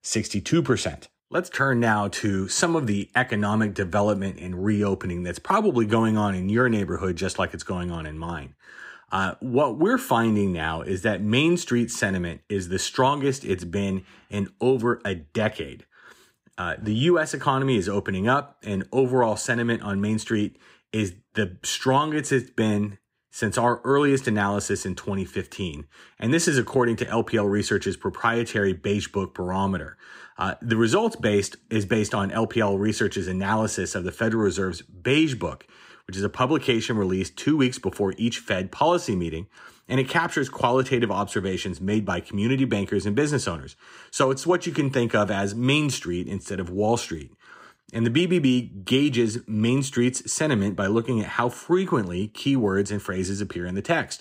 let's turn now to some of the economic development and reopening that's probably going on in your neighborhood just like it's going on in mine uh, what we're finding now is that main street sentiment is the strongest it's been in over a decade uh, the us economy is opening up and overall sentiment on main street is the strongest it's been since our earliest analysis in 2015 and this is according to LPL Research's proprietary beige book barometer uh, the results based is based on LPL Research's analysis of the Federal Reserve's Beige Book, which is a publication released two weeks before each Fed policy meeting, and it captures qualitative observations made by community bankers and business owners. So it's what you can think of as Main Street instead of Wall Street. And the BBB gauges Main Street's sentiment by looking at how frequently keywords and phrases appear in the text